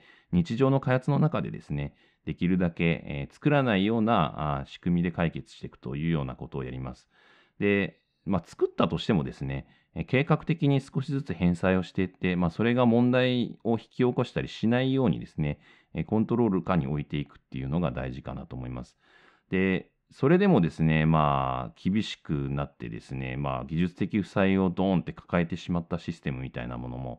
、日常の開発の中でですね、できるだけ作らないような仕組みで解決していくというようなことをやります。でまあ作ったとしてもですね、計画的に少しずつ返済をしていって、まあそれが問題を引き起こしたりしないようにですね、コントロール下に置いていくっていうのが大事かなと思います。で、それでもですね、まあ厳しくなってですね、まあ技術的負債をドーンって抱えてしまったシステムみたいなものも、